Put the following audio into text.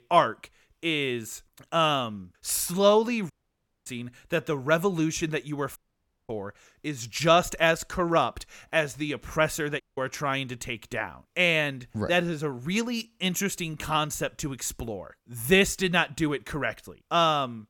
arc is um slowly realizing that the revolution that you were for is just as corrupt as the oppressor that are trying to take down and right. that is a really interesting concept to explore this did not do it correctly um